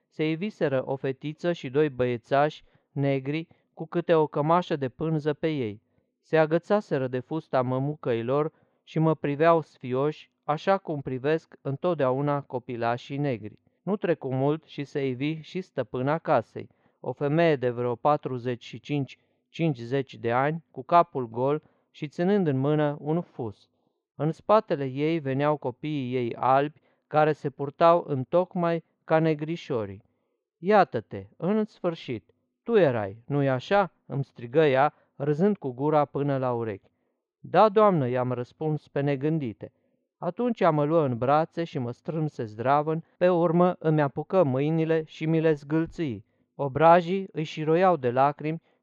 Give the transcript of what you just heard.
se viseră o fetiță și doi băiețași negri cu câte o cămașă de pânză pe ei se agățaseră de fusta mămucăilor și mă priveau sfioși, așa cum privesc întotdeauna copilașii negri. Nu trecu mult și se ivi și stăpâna casei, o femeie de vreo 45-50 de ani, cu capul gol și ținând în mână un fus. În spatele ei veneau copiii ei albi, care se purtau în tocmai ca negrișorii. Iată-te, în sfârșit, tu erai, nu-i așa?" îmi strigă ea, Răzând cu gura până la urechi. Da, doamnă, i-am răspuns pe negândite. Atunci mă luat în brațe și mă strânse zdravă, pe urmă îmi apucă mâinile și mi le zgâlții. Obrajii îi șiroiau de lacrimi